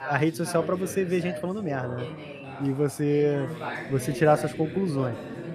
a rede social para você ver gente falando merda, né? E você você tirar suas conclusões.